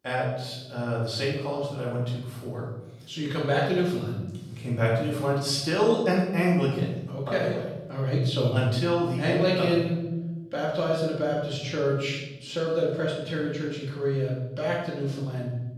at uh, the same college that I went to before. So you come back to Newfoundland. I came back to Newfoundland, still an Anglican. Okay. By the way, all right. So until the Anglican of- baptized in a Baptist church, served at a Presbyterian church in Korea, back to Newfoundland.